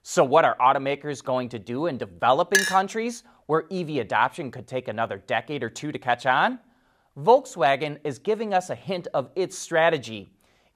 So, what are automakers going to do in developing countries where EV adoption could take another decade or two to catch on? Volkswagen is giving us a hint of its strategy.